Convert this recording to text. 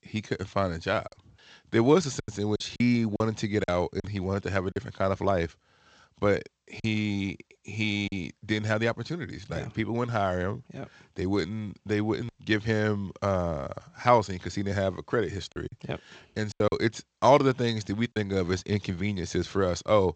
he couldn't find a job, there was a sense in which he wanted to get out and he wanted to have a different kind of life, but he he didn't have the opportunities. Like yeah. people wouldn't hire him. Yeah. they wouldn't they wouldn't give him uh, housing because he didn't have a credit history. Yep, yeah. and so it's all of the things that we think of as inconveniences for us. Oh,